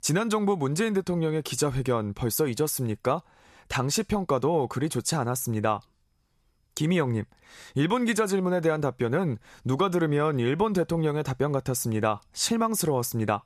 지난 정부 문재인 대통령의 기자회견 벌써 잊었습니까? 당시 평가도 그리 좋지 않았습니다. 김희영님, 일본 기자 질문에 대한 답변은 누가 들으면 일본 대통령의 답변 같았습니다. 실망스러웠습니다.